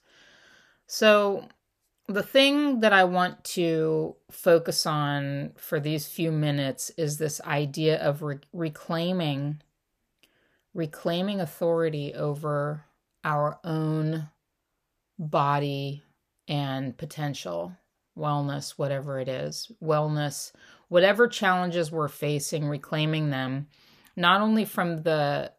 So the thing that I want to focus on for these few minutes is this idea of re- reclaiming reclaiming authority over our own body and potential wellness whatever it is wellness whatever challenges we're facing reclaiming them not only from the